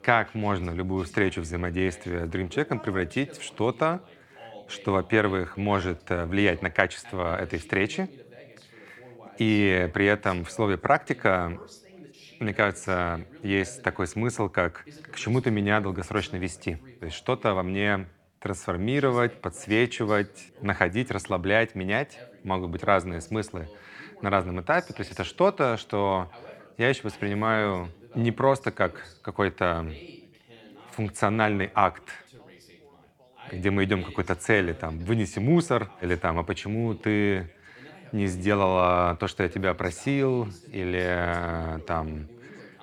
как можно любую встречу взаимодействия с другим человеком превратить в что-то, что, во-первых, может влиять на качество этой встречи, и при этом в слове практика, мне кажется, есть такой смысл, как к чему-то меня долгосрочно вести. То есть что-то во мне трансформировать, подсвечивать, находить, расслаблять, менять могут быть разные смыслы на разном этапе. То есть, это что-то, что я еще воспринимаю не просто как какой-то функциональный акт, где мы идем к какой-то цели, там, вынеси мусор, или там, а почему ты не сделала то, что я тебя просил, или там,